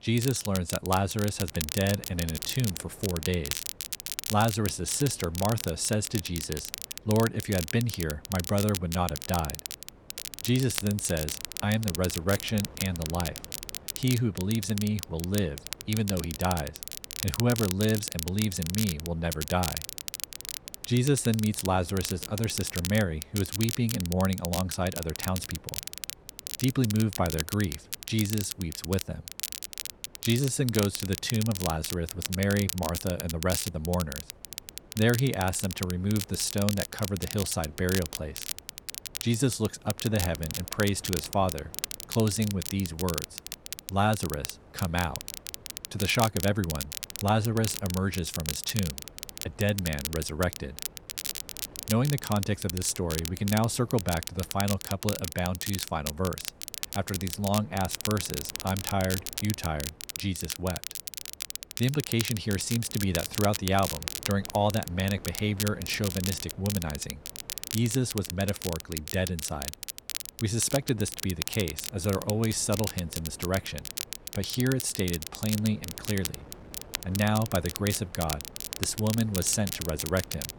Jesus learns that Lazarus has been dead and in a tomb for 4 days. Lazarus's sister Martha says to Jesus, "Lord, if you had been here, my brother would not have died." Jesus then says, "I am the resurrection and the life. He who believes in me will live, even though he dies, and whoever lives and believes in me will never die." Jesus then meets Lazarus's other sister, Mary, who is weeping and mourning alongside other townspeople. Deeply moved by their grief, Jesus weeps with them. Jesus then goes to the tomb of Lazarus with Mary, Martha, and the rest of the mourners. There he asks them to remove the stone that covered the hillside burial place. Jesus looks up to the heaven and prays to his Father, closing with these words Lazarus, come out. To the shock of everyone, Lazarus emerges from his tomb. A dead man resurrected. Knowing the context of this story, we can now circle back to the final couplet of Bantu's final verse. After these long ass verses, I'm tired, you tired. Jesus wept. The implication here seems to be that throughout the album, during all that manic behavior and chauvinistic womanizing, Jesus was metaphorically dead inside. We suspected this to be the case, as there are always subtle hints in this direction. But here it's stated plainly and clearly. And now, by the grace of God this woman was sent to resurrect him.